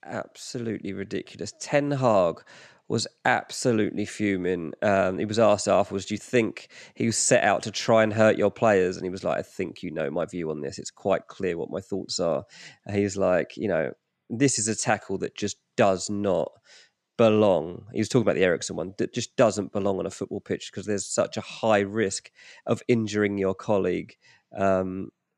absolutely ridiculous. Ten Hag was absolutely fuming. Um, he was asked afterwards, Do you think he was set out to try and hurt your players? And he was like, I think you know my view on this. It's quite clear what my thoughts are. And he's like, You know, this is a tackle that just does not belong. He was talking about the Ericsson one that just doesn't belong on a football pitch because there's such a high risk of injuring your colleague. Um,